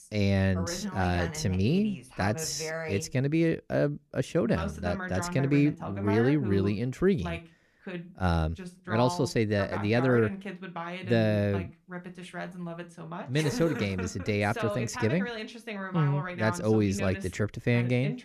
and uh, to me, that's it's going to be a, a, a showdown. That that's going to be really, really intriguing. Um, I'd also say that the other the Minnesota game is the day after Thanksgiving. Mm-hmm. That's always like the tryptophan game,